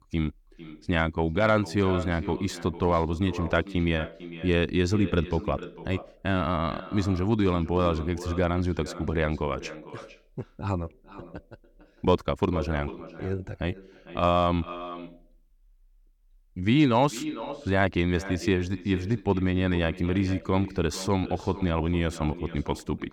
s nejakou garanciou, s nejakou istotou, alebo s niečím takým je, je, je zlý predpoklad. Hej. Uh, myslím, že Woody len povedal, že keď chceš garanciu, tak si kúp Áno. Bodka, furt máš hrianku. Je to tak. Um, Výnos nejakej investície je vždy, vždy podmenené nejakým rizikom, ktoré som ochotný alebo nie som ochotný